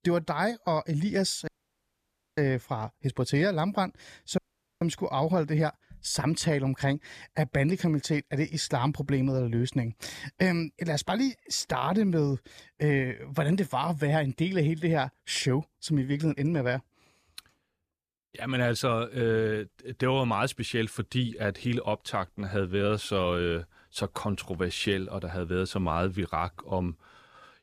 Det var dig og Elias øh, fra Hesperia Lambrand, som skulle afholde det her samtale omkring, at bandekriminalitet, er det islamproblemet eller løsningen. Øh, lad os bare lige starte med, øh, hvordan det var at være en del af hele det her show, som i virkeligheden endte med at være. Jamen altså, øh, det var meget specielt, fordi at hele optakten havde været så. Øh så kontroversiel og der havde været så meget virak om